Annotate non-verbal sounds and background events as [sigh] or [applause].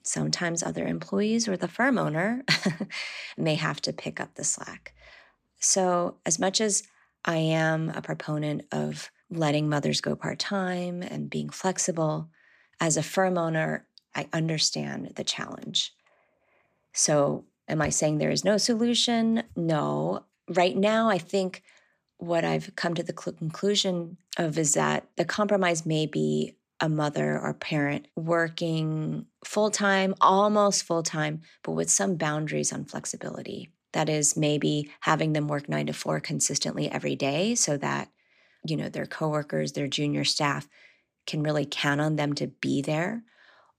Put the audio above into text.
sometimes other employees or the firm owner [laughs] may have to pick up the slack. So, as much as I am a proponent of letting mothers go part time and being flexible, as a firm owner, I understand the challenge. So am I saying there is no solution? No. Right now, I think what I've come to the cl- conclusion of is that the compromise may be a mother or parent working full-time, almost full-time, but with some boundaries on flexibility. That is maybe having them work nine to four consistently every day so that you know their coworkers, their junior staff can really count on them to be there.